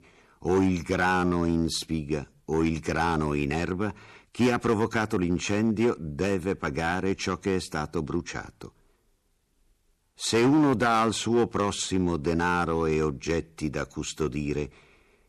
o il grano in spiga, o il grano in erba, chi ha provocato l'incendio deve pagare ciò che è stato bruciato. Se uno dà al suo prossimo denaro e oggetti da custodire